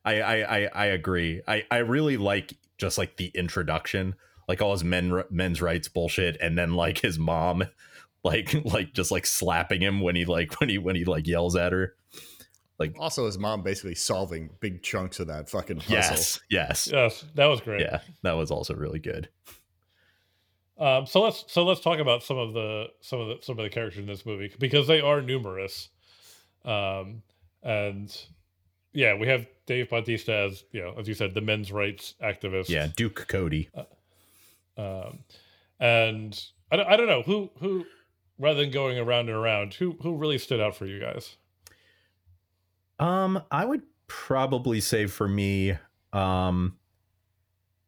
I, I, I, I agree. I, I really like just like the introduction, like all his men, men's rights bullshit, and then like his mom, like, like just like slapping him when he like when he when he like yells at her. Like, also his mom basically solving big chunks of that fucking hustle. Yes, yes. Yes. That was great. Yeah. That was also really good. Um so let's so let's talk about some of the some of the, some of the characters in this movie because they are numerous. Um and yeah, we have Dave Bautista as, you know, as you said, the men's rights activist. Yeah, Duke Cody. Uh, um and I I don't know who who rather than going around and around, who who really stood out for you guys? Um, I would probably say for me, um,